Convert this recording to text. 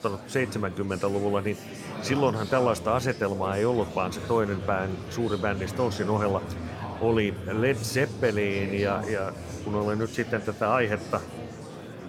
70-luvulla, niin silloinhan tällaista asetelmaa ei ollut, vaan se toinen bään, suuri bändi Stonesin ohella oli Led Zeppelin, ja, ja kun olen nyt sitten tätä aihetta